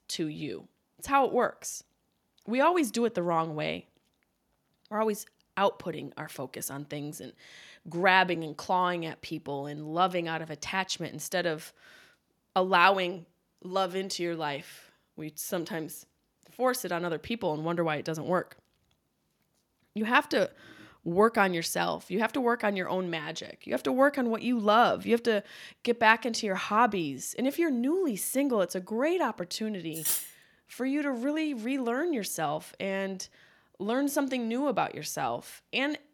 to you. It's how it works. We always do it the wrong way. We're always. Putting our focus on things and grabbing and clawing at people and loving out of attachment instead of allowing love into your life. We sometimes force it on other people and wonder why it doesn't work. You have to work on yourself. You have to work on your own magic. You have to work on what you love. You have to get back into your hobbies. And if you're newly single, it's a great opportunity for you to really relearn yourself and. Learn something new about yourself and